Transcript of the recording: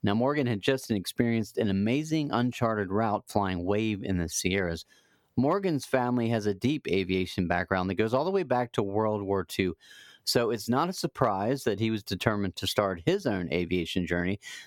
now morgan had just experienced an amazing uncharted route flying wave in the sierras morgan's family has a deep aviation background that goes all the way back to world war ii so it's not a surprise that he was determined to start his own aviation journey